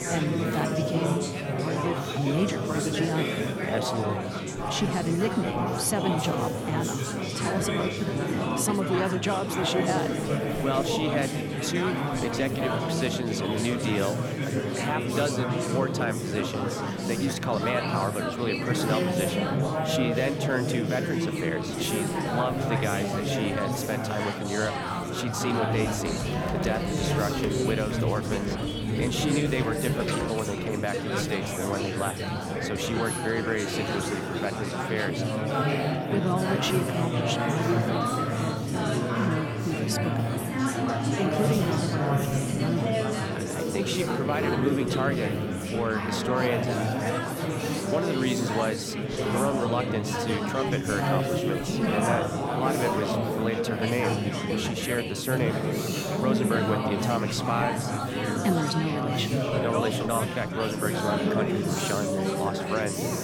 and that became part of the a major part of the gi bill absolutely she had a nickname seven job anna tell us about her, some of the other jobs that she had well she had two executive positions in the new deal a half dozen wartime positions. They used to call it manpower, but it was really a personnel position. She then turned to Veterans Affairs. She loved the guys that she had spent time with in Europe. She'd seen what they'd seen the death, the destruction, the widows, the orphans. And she knew they were different people when they came back to the States than when they'd left. So she worked very, very assiduously for Veterans Affairs. With all that she accomplished, why do you think there had been no previous book about her, including an autobiography, a memoir? I think she provided a moving target for historians and one of the reasons was her own reluctance to trumpet her accomplishments and that a lot of it was related to her name. You know, she shared the surname Rosenberg with the atomic spies and there was no relation. No relation at all. In fact, Rosenbergs around the country were shunned and lost friends and